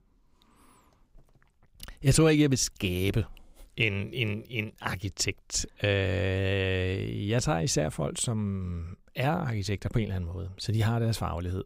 Jeg tror ikke, jeg vil skabe... En, en, en arkitekt. Øh, jeg tager især folk, som er arkitekter på en eller anden måde, så de har deres faglighed.